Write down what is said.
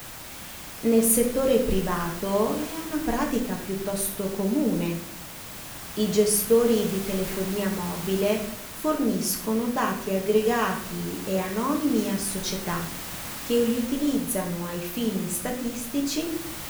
Nel settore privato è una pratica piuttosto comune. I gestori di telefonia mobile forniscono dati aggregati e anonimi a società che li utilizzano ai fini statistici